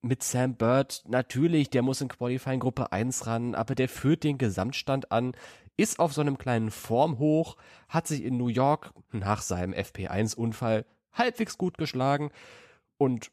mit Sam Bird, natürlich, der muss in Qualifying Gruppe 1 ran, aber der führt den Gesamtstand an, ist auf so einem kleinen Form hoch, hat sich in New York nach seinem FP1-Unfall halbwegs gut geschlagen. Und